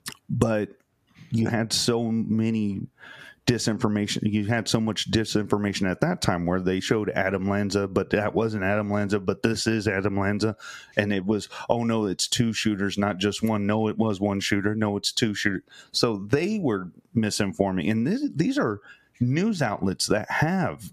but you had so many disinformation you had so much disinformation at that time where they showed adam lanza but that wasn't adam lanza but this is adam lanza and it was oh no it's two shooters not just one no it was one shooter no it's two shooters so they were misinforming and this, these are news outlets that have